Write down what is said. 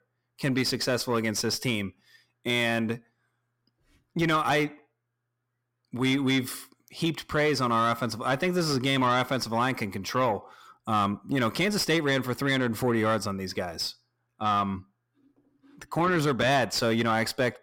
can be successful against this team, and you know I we we've heaped praise on our offensive. I think this is a game our offensive line can control. Um, you know Kansas State ran for 340 yards on these guys. Um, the corners are bad, so you know I expect